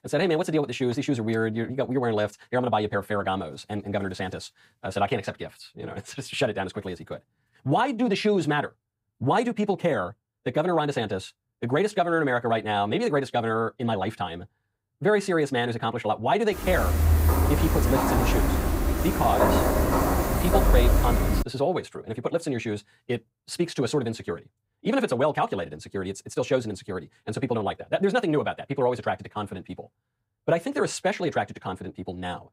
and said, Hey, man, what's the deal with the shoes? These shoes are weird. You're, you got, you're wearing lifts. Here, I'm going to buy you a pair of Ferragamos. And, and Governor DeSantis. Uh, said, I can't accept gifts. You know, so just shut it down as quickly as he could. Why do the shoes matter? Why do people care that Governor Ron DeSantis, the greatest governor in America right now, maybe the greatest governor in my lifetime, very serious man who's accomplished a lot, why do they care if he puts lifts in his shoes? Because people crave confidence. This is always true. And if you put lifts in your shoes, it Speaks to a sort of insecurity. Even if it's a well calculated insecurity, it's, it still shows an insecurity. And so people don't like that. that. There's nothing new about that. People are always attracted to confident people. But I think they're especially attracted to confident people now.